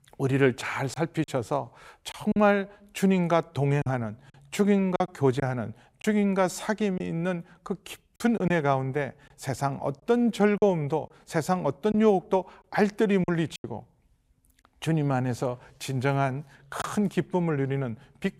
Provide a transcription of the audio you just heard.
우리를 잘 살피셔서 정말 주님과 동행하는 죽임과 교제하는 주임과 사귐이 있는 그 깊은 은혜 가운데, 세상 어떤 즐거움도, 세상 어떤 욕도 알뜰히 물리치고, 주님 안에서 진정한 큰 기쁨을 누리는 빛